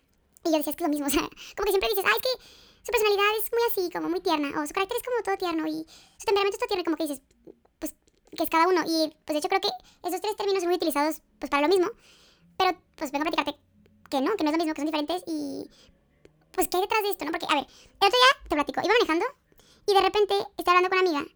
Y yo decía, es que es lo mismo, o sea, como que siempre dices, ah, es que su personalidad es muy así, como muy tierna, o su carácter es como todo tierno y... Su temperamento es todo tierno y como que dices pues que es cada uno y pues de hecho creo que esos tres términos son muy utilizados pues para lo mismo, pero pues vengo a platicarte que no, que no es lo mismo, que son diferentes y pues qué hay detrás de esto, ¿no? Porque a ver, el otro día te platico, iba manejando y de repente estoy hablando con una amiga,